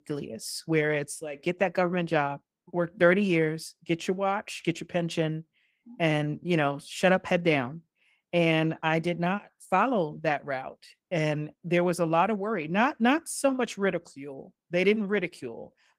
where it's like get that government job, work 30 years, get your watch, get your pension and, you know, shut up, head down. And I did not follow that route and there was a lot of worry. Not not so much ridicule. They didn't ridicule.